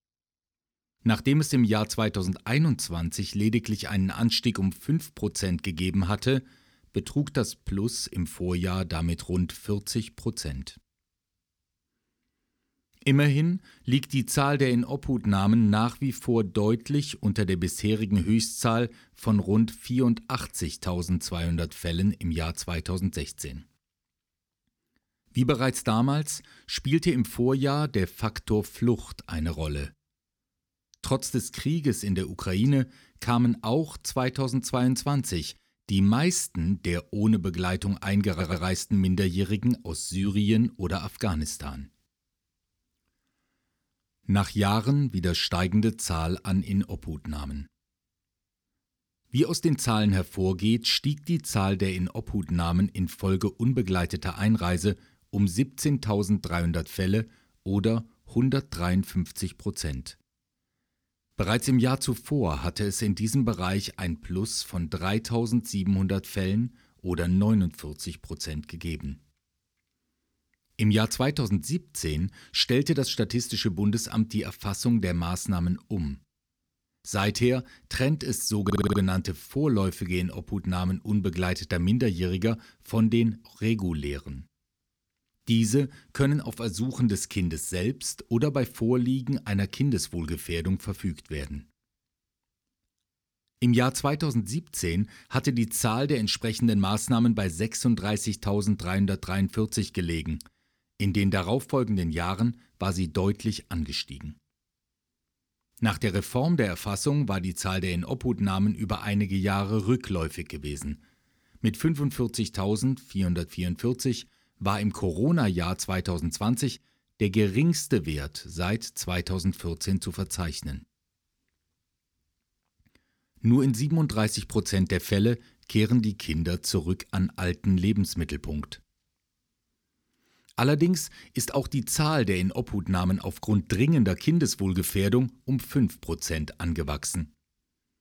Nachdem es im Jahr 2021 lediglich einen Anstieg um 5% gegeben hatte, betrug das Plus im Vorjahr damit rund 40%. Immerhin liegt die Zahl der in Obhut nach wie vor deutlich unter der bisherigen Höchstzahl von rund 84.200 Fällen im Jahr 2016. Wie bereits damals spielte im Vorjahr der Faktor Flucht eine Rolle. Trotz des Krieges in der Ukraine kamen auch 2022 die meisten der ohne begleitung eingereisten minderjährigen aus syrien oder afghanistan nach jahren wieder steigende zahl an in wie aus den zahlen hervorgeht stieg die zahl der In-Obhut-Namen in infolge unbegleiteter einreise um 17300 fälle oder 153% Bereits im Jahr zuvor hatte es in diesem Bereich ein Plus von 3.700 Fällen oder 49 Prozent gegeben. Im Jahr 2017 stellte das statistische Bundesamt die Erfassung der Maßnahmen um. Seither trennt es sogenannte vorläufige Obhutnamen unbegleiteter Minderjähriger von den regulären. Diese können auf Ersuchen des Kindes selbst oder bei Vorliegen einer Kindeswohlgefährdung verfügt werden. Im Jahr 2017 hatte die Zahl der entsprechenden Maßnahmen bei 36.343 gelegen. In den darauffolgenden Jahren war sie deutlich angestiegen. Nach der Reform der Erfassung war die Zahl der Inobhutnahmen über einige Jahre rückläufig gewesen. Mit 45.444 war im Corona-Jahr 2020 der geringste Wert seit 2014 zu verzeichnen. Nur in 37% der Fälle kehren die Kinder zurück an alten Lebensmittelpunkt. Allerdings ist auch die Zahl der in Obhutnahmen aufgrund dringender Kindeswohlgefährdung um 5% angewachsen.